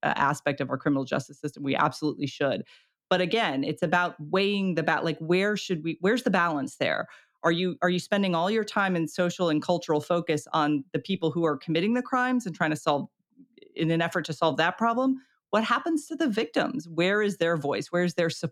aspect of our criminal justice system we absolutely should but again it's about weighing the bat like where should we where's the balance there are you, are you spending all your time and social and cultural focus on the people who are committing the crimes and trying to solve in an effort to solve that problem what happens to the victims where is their voice where is their